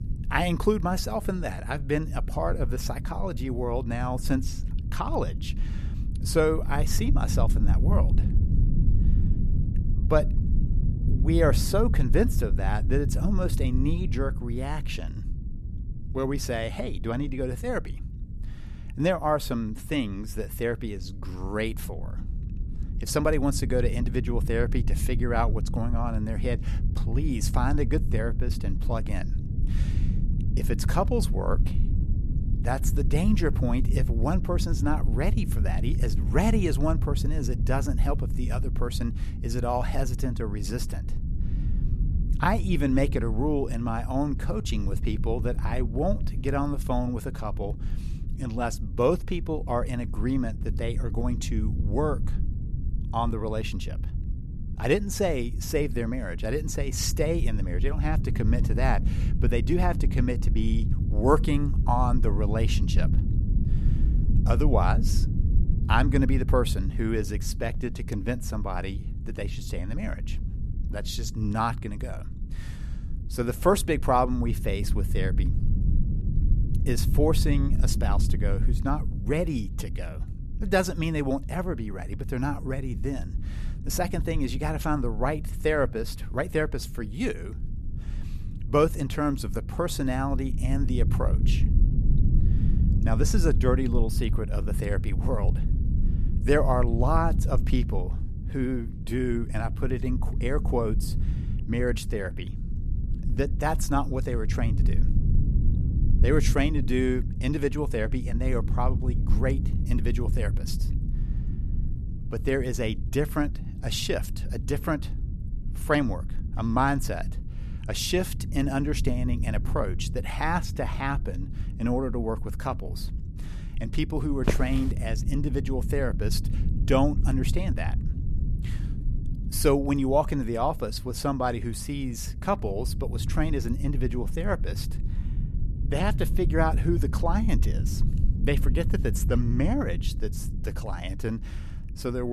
I include myself in that. I've been a part of the psychology world now since college. So I see myself in that world. But we are so convinced of that that it's almost a knee jerk reaction where we say, Hey, do I need to go to therapy? And there are some things that therapy is great for. If somebody wants to go to individual therapy to figure out what's going on in their head, please find a good therapist and plug in. If it's couples work, that's the danger point if one person's not ready for that. As ready as one person is, it doesn't help if the other person is at all hesitant or resistant. I even make it a rule in my own coaching with people that I won't get on the phone with a couple unless both people are in agreement that they are going to work on the relationship. I didn't say save their marriage. I didn't say stay in the marriage. They don't have to commit to that, but they do have to commit to be working on the relationship. Otherwise, I'm going to be the person who is expected to convince somebody that they should stay in the marriage. That's just not going to go. So, the first big problem we face with therapy is forcing a spouse to go who's not ready to go. It doesn't mean they won't ever be ready, but they're not ready then. The second thing is you got to find the right therapist, right therapist for you, both in terms of the personality and the approach. Now, this is a dirty little secret of the therapy world. There are lots of people who do, and I put it in air quotes, marriage therapy, that that's not what they were trained to do. They were trained to do individual therapy, and they are probably great individual therapists. But there is a different a shift, a different framework, a mindset, a shift in understanding and approach that has to happen in order to work with couples. And people who are trained as individual therapists don't understand that. So when you walk into the office with somebody who sees couples but was trained as an individual therapist, they have to figure out who the client is. They forget that it's the marriage that's the client and so they're